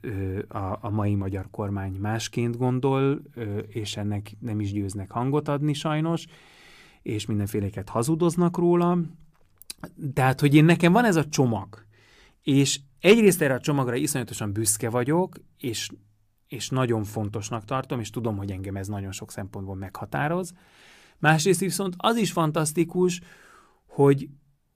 ö, a, a mai magyar kormány másként gondol, ö, és ennek nem is győznek hangot adni sajnos, és mindenféleket hazudoznak róla. Tehát, hogy én nekem van ez a csomag, és egyrészt erre a csomagra iszonyatosan büszke vagyok, és, és nagyon fontosnak tartom, és tudom, hogy engem ez nagyon sok szempontból meghatároz. Másrészt, viszont az is fantasztikus, hogy